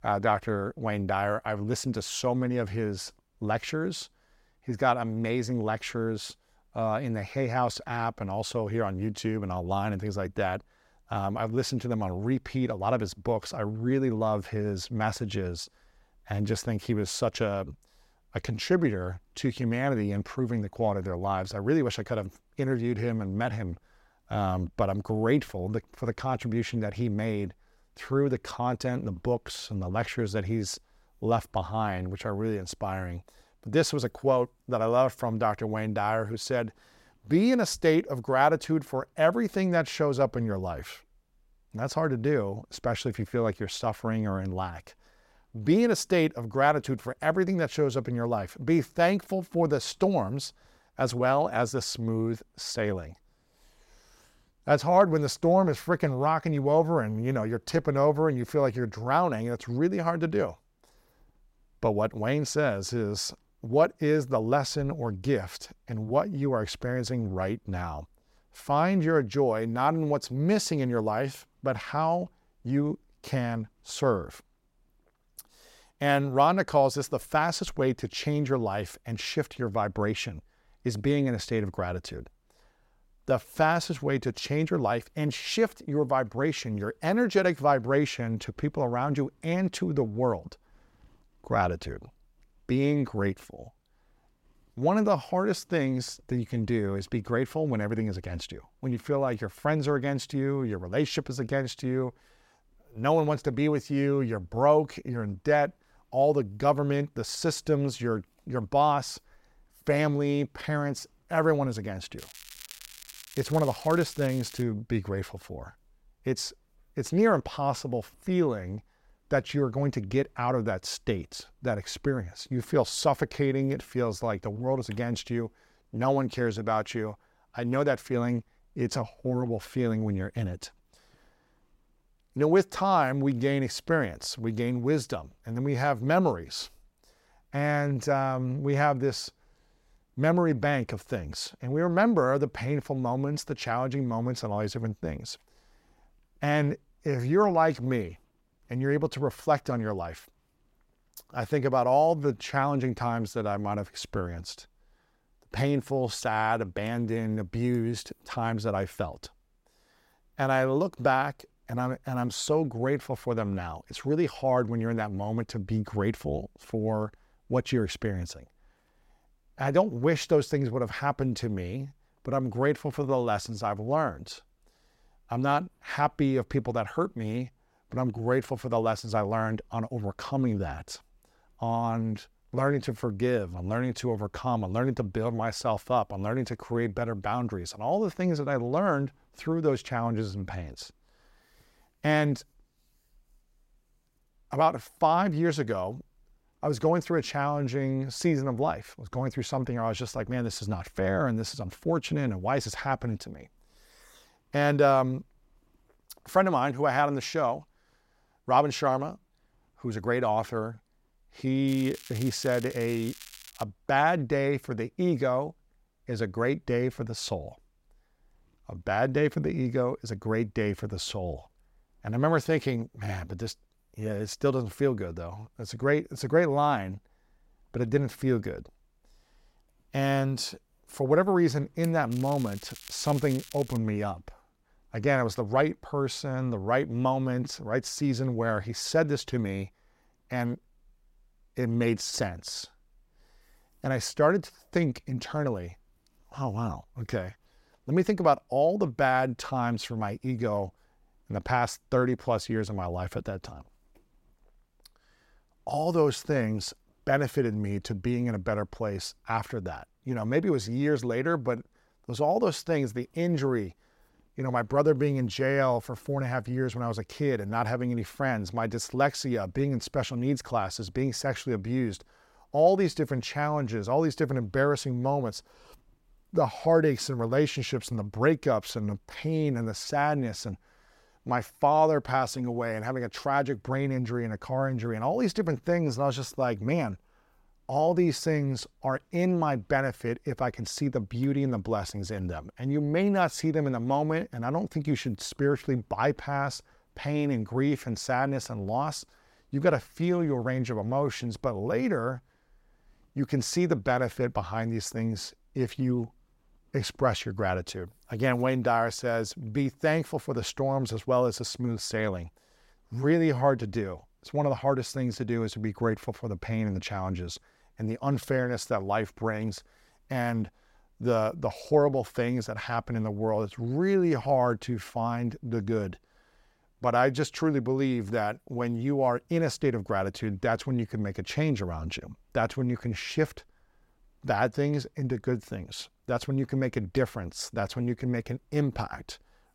uh, Dr. Wayne Dyer. I've listened to so many of his lectures. He's got amazing lectures uh, in the Hay House app and also here on YouTube and online and things like that. Um, I've listened to them on repeat, a lot of his books. I really love his messages and just think he was such a a contributor to humanity, improving the quality of their lives. I really wish I could have interviewed him and met him, um, but I'm grateful the, for the contribution that he made through the content, the books, and the lectures that he's left behind, which are really inspiring. But This was a quote that I love from Dr. Wayne Dyer, who said, be in a state of gratitude for everything that shows up in your life. That's hard to do, especially if you feel like you're suffering or in lack. Be in a state of gratitude for everything that shows up in your life. Be thankful for the storms as well as the smooth sailing. That's hard when the storm is freaking rocking you over and you know you're tipping over and you feel like you're drowning. That's really hard to do. But what Wayne says is what is the lesson or gift in what you are experiencing right now? Find your joy not in what's missing in your life, but how you can serve. And Rhonda calls this the fastest way to change your life and shift your vibration is being in a state of gratitude. The fastest way to change your life and shift your vibration, your energetic vibration to people around you and to the world. gratitude being grateful. One of the hardest things that you can do is be grateful when everything is against you. When you feel like your friends are against you, your relationship is against you, no one wants to be with you, you're broke, you're in debt, all the government, the systems, your your boss, family, parents, everyone is against you. It's one of the hardest things to be grateful for. It's it's near impossible feeling that you're going to get out of that state, that experience. You feel suffocating. It feels like the world is against you. No one cares about you. I know that feeling. It's a horrible feeling when you're in it. You now, with time, we gain experience, we gain wisdom, and then we have memories. And um, we have this memory bank of things. And we remember the painful moments, the challenging moments, and all these different things. And if you're like me, and you're able to reflect on your life. I think about all the challenging times that I might have experienced. The painful, sad, abandoned, abused times that I felt. And I look back and I and I'm so grateful for them now. It's really hard when you're in that moment to be grateful for what you're experiencing. I don't wish those things would have happened to me, but I'm grateful for the lessons I've learned. I'm not happy of people that hurt me, but I'm grateful for the lessons I learned on overcoming that, on learning to forgive, on learning to overcome, on learning to build myself up, on learning to create better boundaries, and all the things that I learned through those challenges and pains. And about five years ago, I was going through a challenging season of life. I was going through something where I was just like, man, this is not fair and this is unfortunate and why is this happening to me? And um, a friend of mine who I had on the show, Robin Sharma, who's a great author, he he said a a bad day for the ego is a great day for the soul. A bad day for the ego is a great day for the soul. And I remember thinking, man, but this yeah, it still doesn't feel good though. It's a great, it's a great line, but it didn't feel good. And for whatever reason, in that moment, something opened me up again it was the right person the right moment right season where he said this to me and it made sense and i started to think internally oh wow okay let me think about all the bad times for my ego in the past 30 plus years of my life at that time all those things benefited me to being in a better place after that you know maybe it was years later but those all those things the injury you know my brother being in jail for four and a half years when i was a kid and not having any friends my dyslexia being in special needs classes being sexually abused all these different challenges all these different embarrassing moments the heartaches and relationships and the breakups and the pain and the sadness and my father passing away and having a tragic brain injury and a car injury and all these different things and i was just like man all these things are in my benefit if I can see the beauty and the blessings in them. And you may not see them in the moment, and I don't think you should spiritually bypass pain and grief and sadness and loss. You've got to feel your range of emotions, but later you can see the benefit behind these things if you express your gratitude. Again, Wayne Dyer says, Be thankful for the storms as well as the smooth sailing. Really hard to do. It's one of the hardest things to do is to be grateful for the pain and the challenges and the unfairness that life brings and the the horrible things that happen in the world. It's really hard to find the good. But I just truly believe that when you are in a state of gratitude, that's when you can make a change around you. That's when you can shift bad things into good things. That's when you can make a difference. That's when you can make an impact.